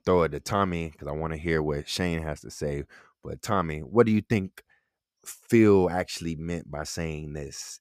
throw it to tommy because i want to hear what shane has to say but tommy what do you think feel actually meant by saying this